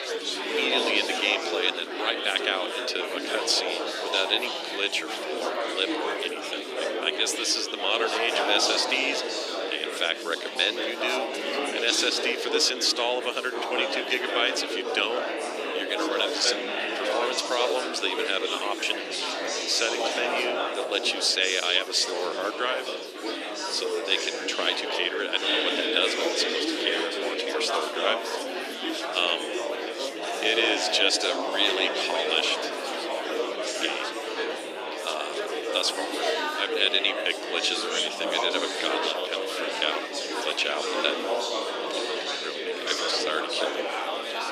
Immediately into gameplay and then right back out into a cutscene without any glitch or or blip or anything. And I, I guess this is the modern age of SSDs. They in fact recommend you do an SSD for this install of 122 gigabytes. If you don't, you're going to run into some performance problems. They even have an option in the in the settings menu that lets you say I have a slower hard drive, so that they can try to cater it. I don't know what that does, but it's supposed to cater it more to your slower drive. Um. It is just a really polished game uh, thus far. I haven't had any big glitches or anything. I did have a goblin kind of freak out and glitch out, but that you know, didn't really make a difference because I already killed him.